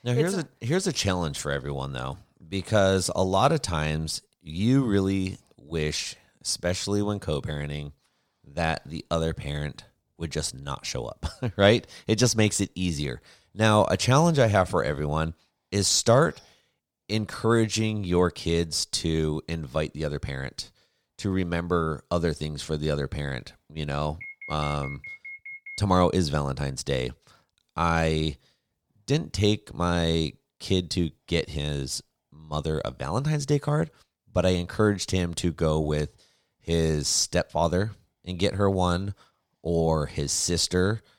now it's here's a here's a challenge for everyone though because a lot of times you really wish especially when co-parenting that the other parent would just not show up right it just makes it easier now a challenge i have for everyone is start encouraging your kids to invite the other parent to remember other things for the other parent you know um, tomorrow is valentine's day i didn't take my kid to get his mother a valentine's day card but i encouraged him to go with his stepfather and get her one or his sister